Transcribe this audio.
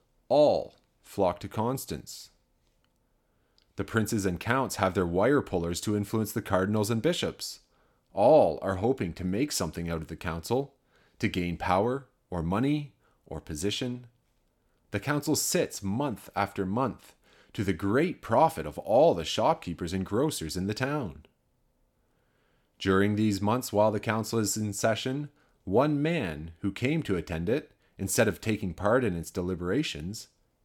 all. Flock to Constance. The princes and counts have their wire pullers to influence the cardinals and bishops. All are hoping to make something out of the council, to gain power, or money, or position. The council sits month after month to the great profit of all the shopkeepers and grocers in the town. During these months, while the council is in session, one man who came to attend it, instead of taking part in its deliberations,